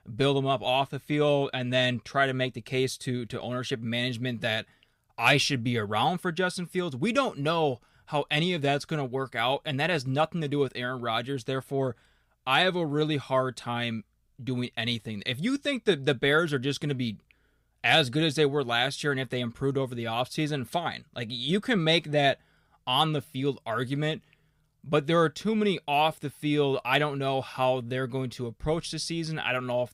build him up off the field, and then try to make the case to, to ownership management that I should be around for Justin Fields. We don't know how any of that's gonna work out, and that has nothing to do with Aaron Rodgers, therefore I have a really hard time. Doing anything. If you think that the Bears are just going to be as good as they were last year and if they improved over the offseason, fine. Like you can make that on the field argument, but there are too many off the field. I don't know how they're going to approach the season. I don't know if